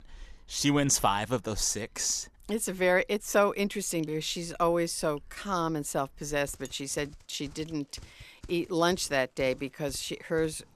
She wins five of those six. It's a very, it's so interesting because she's always so calm and self possessed, but she said she didn't eat lunch that day because she, hers